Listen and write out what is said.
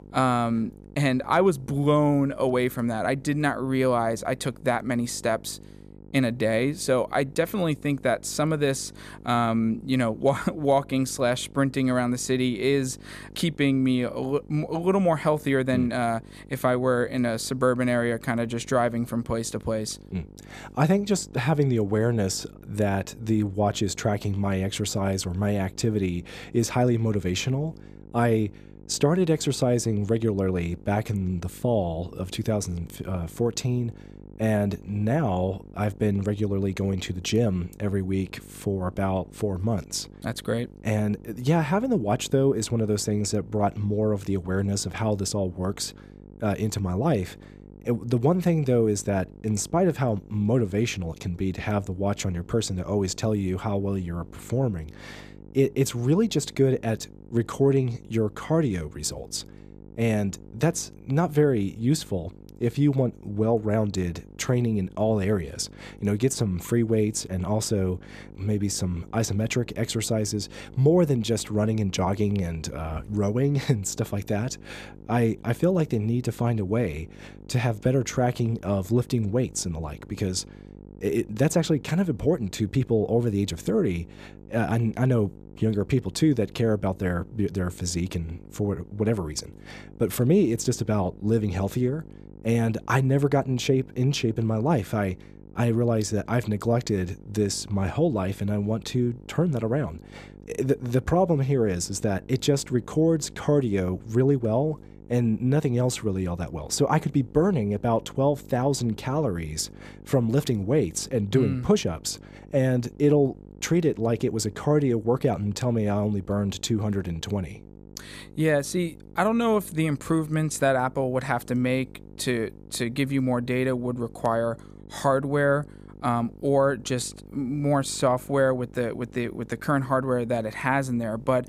um, and I was blown away from that. I did not realize I took that many steps in a day. So I definitely think that some of this, um, you know, w- walking slash sprinting around the city is keeping me a, l- a little more healthier than mm. uh, if I were in a suburban area, kind of just driving from place to place. Mm. I think just having the awareness that the watch is tracking my exercise or my activity is highly motivational. I. Started exercising regularly back in the fall of 2014. And now I've been regularly going to the gym every week for about four months. That's great. And yeah, having the watch, though, is one of those things that brought more of the awareness of how this all works uh, into my life. It, the one thing, though, is that in spite of how motivational it can be to have the watch on your person to always tell you how well you're performing, it, it's really just good at. Recording your cardio results. And that's not very useful if you want well rounded training in all areas. You know, get some free weights and also maybe some isometric exercises, more than just running and jogging and uh, rowing and stuff like that. I I feel like they need to find a way to have better tracking of lifting weights and the like, because it, that's actually kind of important to people over the age of 30. And uh, I, I know younger people too, that care about their, their physique and for whatever reason. But for me, it's just about living healthier. And I never got in shape in shape in my life. I, I realized that I've neglected this my whole life. And I want to turn that around. The, the problem here is, is that it just records cardio really well and nothing else really all that well. So I could be burning about 12,000 calories from lifting weights and doing mm. push-ups And it'll, Treat it like it was a cardio workout, and tell me I only burned two hundred and twenty. Yeah. See, I don't know if the improvements that Apple would have to make to to give you more data would require hardware um, or just more software with the with the with the current hardware that it has in there. But